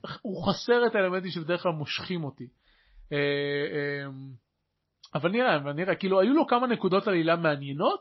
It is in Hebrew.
הוא-, הוא חסר את האלמנטים שבדרך כלל מושכים אותי א- א- א- אבל נראה, נראה כאילו היו לו כמה נקודות עלילה